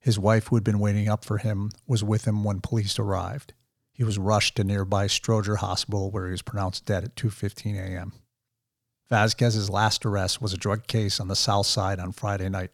His wife who had been waiting up for him was with him when police arrived. He was rushed to nearby Stroger Hospital where he was pronounced dead at 2:15 a.m. Vasquez's last arrest was a drug case on the South side on Friday